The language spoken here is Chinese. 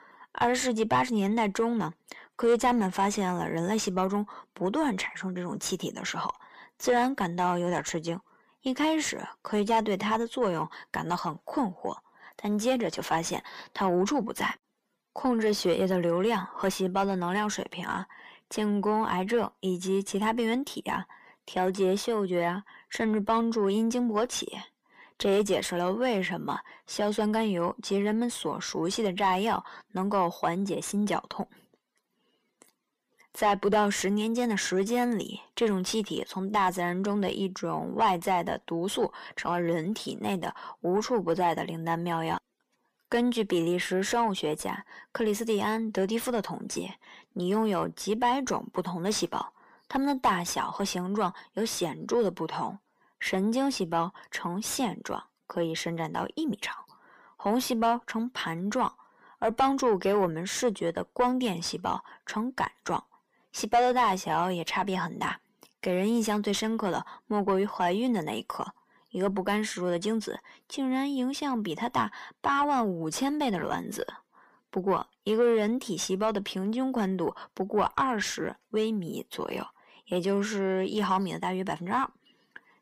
二十世纪八十年代中呢，科学家们发现了人类细胞中不断产生这种气体的时候，自然感到有点吃惊。一开始，科学家对它的作用感到很困惑，但接着就发现它无处不在。控制血液的流量和细胞的能量水平啊，进攻癌症以及其他病原体啊，调节嗅觉啊，甚至帮助阴茎勃起。这也解释了为什么硝酸甘油及人们所熟悉的炸药能够缓解心绞痛。在不到十年间的时间里，这种气体从大自然中的一种外在的毒素，成了人体内的无处不在的灵丹妙药。根据比利时生物学家克里斯蒂安·德迪夫的统计，你拥有几百种不同的细胞，它们的大小和形状有显著的不同。神经细胞呈线状，可以伸展到一米长；红细胞呈盘状，而帮助给我们视觉的光电细胞呈杆状。细胞的大小也差别很大，给人印象最深刻的莫过于怀孕的那一刻。一个不甘示弱的精子竟然迎向比它大八万五千倍的卵子。不过，一个人体细胞的平均宽度不过二十微米左右，也就是一毫米的大约百分之二